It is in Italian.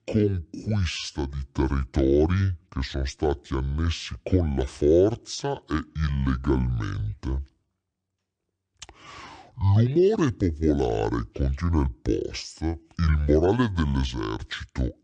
di territori che sono stati annessi con la forza e illegalmente. L'umore popolare, continua il post, il morale dell'esercito